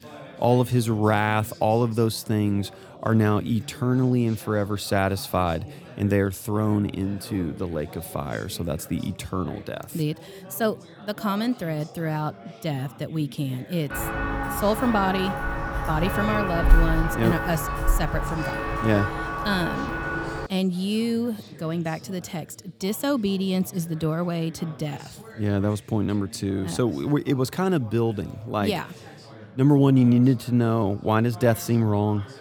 all of his wrath all of those things are now eternally and forever satisfied and they're thrown into the lake of fire so that's the eternal death Indeed. so the common thread throughout death that we can it's soul from body body from our loved ones yep. and us separate from god yeah um and you going back to the text disobedience is the doorway to death yeah that was point number 2 uh, so it was kind of building like yeah Number one, you needed to know why does death seem wrong.